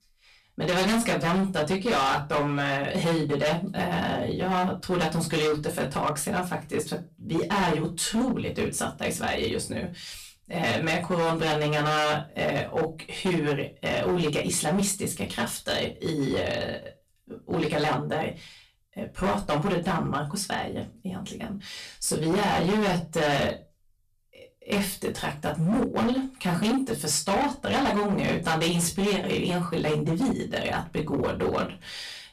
Men det var ganska väntat, tycker jag, att de höjde det. Eh, jag trodde att de skulle gjort det för ett tag sedan faktiskt. För att vi är ju otroligt utsatta i Sverige just nu med koronbränningarna och hur olika islamistiska krafter i olika länder pratar om både Danmark och Sverige. egentligen. Så vi är ju ett eftertraktat mål. Kanske inte för stater alla gånger, utan det inspirerar ju enskilda individer att begå dåd.